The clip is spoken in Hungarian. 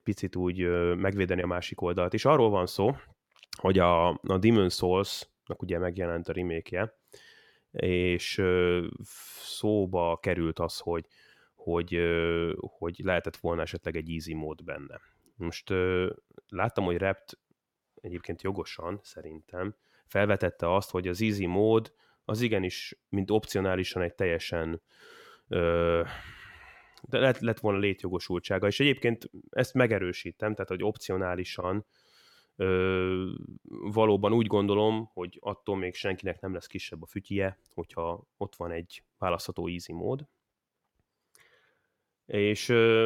picit úgy ö, megvédeni a másik oldalt. És arról van szó, hogy a, a Demon Souls Nak ugye megjelent a remake és szóba került az, hogy, hogy, hogy, lehetett volna esetleg egy easy mód benne. Most láttam, hogy Rept egyébként jogosan szerintem felvetette azt, hogy az easy mód az igenis, mint opcionálisan egy teljesen de lett, lett volna létjogosultsága, és egyébként ezt megerősítem, tehát hogy opcionálisan Ö, valóban úgy gondolom, hogy attól még senkinek nem lesz kisebb a fütyje, hogyha ott van egy választható easy mód. És ö,